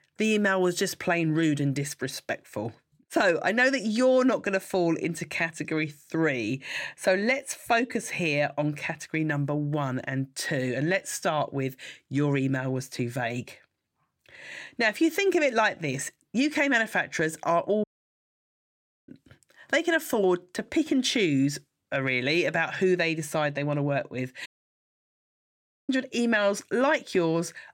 the email was just plain rude and disrespectful. So, I know that you're not going to fall into category three. So, let's focus here on category number one and two. And let's start with your email was too vague. Now, if you think of it like this, UK manufacturers are all moment. They can afford to pick and choose, really, about who they decide they want to work with. hundred emails like yours